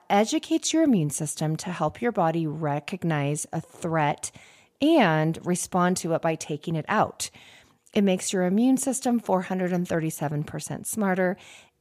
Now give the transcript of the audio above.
educates your immune system to help your body recognize a threat and respond to it by taking it out. It makes your immune system 437% smarter.